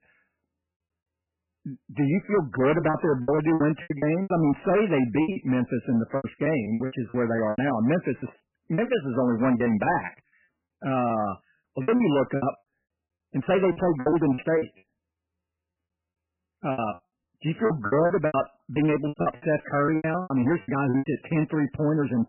do you feel good about their ability to win two games i mean say they beat memphis in the first game which is where they are now memphis is memphis is only one game back uh, well then you look up and say they play golden state uh, do you feel good about being able to stop seth curry now i mean here's a guy who's hit 10-3 pointers in